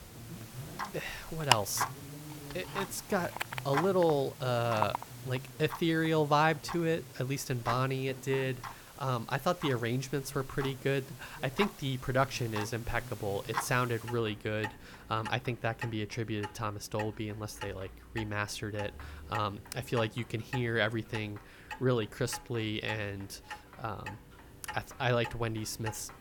what else? It it's got a little uh like ethereal vibe to it, at least in Bonnie it did. Um, I thought the arrangements were pretty good I think the production is impeccable it sounded really good um, I think that can be attributed to Thomas Dolby unless they like remastered it um, I feel like you can hear everything really crisply and um, I, th- I liked Wendy Smith's